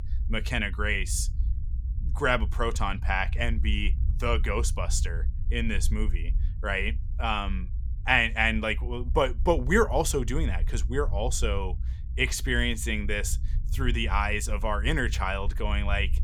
McKenna Grace grab a proton pack and be the Ghostbuster in this movie, right? Um and and like but but we're also doing that cuz we're also experiencing this through the eyes of our inner child going like